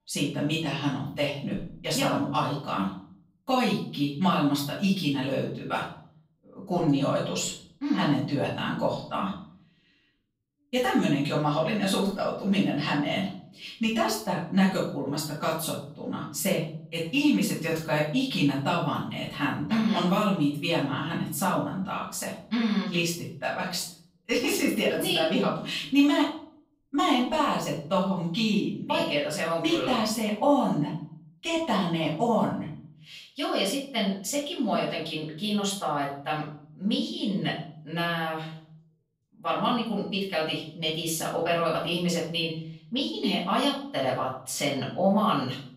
siitä, mitä hän on tehnyt ja saanut Joo. aikaan. Kaikki maailmasta ikinä löytyvä kunnioitus mm. hänen työtään kohtaan. Ja tämmöinenkin on mahdollinen suhtautuminen häneen. Niin tästä näkökulmasta katsottuna se, että ihmiset, jotka eivät ikinä tavanneet häntä, mm. on valmiit viemään hänet saunan taakse mm. listittäväksi. Siis tiedät, sitä niin. tämä vihapu. Niin mä, mä en pääse tohon kiinni. Vaikeeta se on. Mitä kyllä. se on? Ketä ne on? Joo, ja sitten sekin mua jotenkin kiinnostaa, että mihin nämä varmaan niin kuin pitkälti netissä operoivat ihmiset, niin mihin he ajattelevat sen oman?